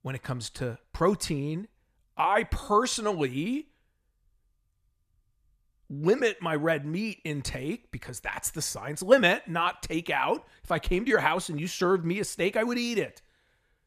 When it comes to protein, I personally, limit my red meat intake because that's the science limit, not take out. If I came to your house and you served me a steak, I would eat it.